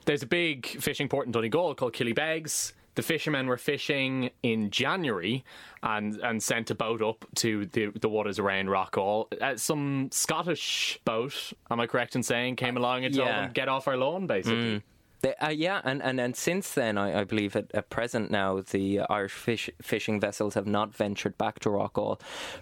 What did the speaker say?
there's a big fishing port in donegal called Killy Beggs. the fishermen were fishing in january and, and sent a boat up to the, the waters around rockall uh, some scottish boat am i correct in saying came uh, along and told yeah. them get off our lawn basically mm. Uh, yeah, and, and and since then, I, I believe at, at present now the uh, Irish fish, fishing vessels have not ventured back to Rockall